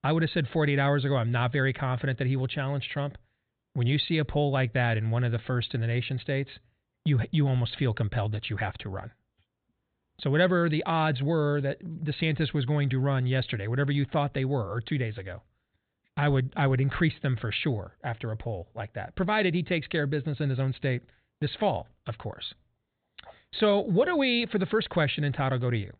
i would have said 48 hours ago i'm not very confident that he will challenge trump when you see a poll like that in one of the first in the nation states you, you almost feel compelled that you have to run. So, whatever the odds were that DeSantis was going to run yesterday, whatever you thought they were or two days ago, I would I would increase them for sure after a poll like that, provided he takes care of business in his own state this fall, of course. So, what are we, for the first question, and Todd, I'll go to you.